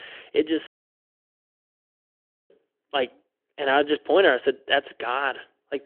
It just Like, and I just point at her, I said, That's God. Like